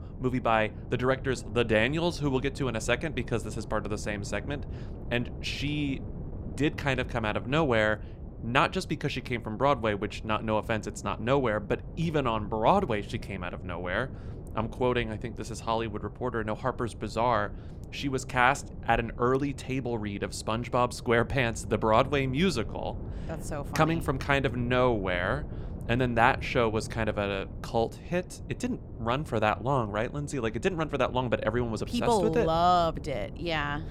movie by the director's The Daniels, who we'll get to in a second, because this is part of the same segment. And she did kind of come out of nowhere. Not just because she came from Broadway, which not no offense, it's not nowhere, but even on Broadway she came out of nowhere. I'm quoting. I think this is Hollywood Reporter, no Harper's Bazaar. She was cast at an early table read of SpongeBob SquarePants, the Broadway musical. That's so funny. Coming from kind of nowhere, and then that show was kind of a cult hit. It didn't run for that long, right, Lindsay? Like it didn't run for that long, but everyone was obsessed People with. People it. loved it. Yeah.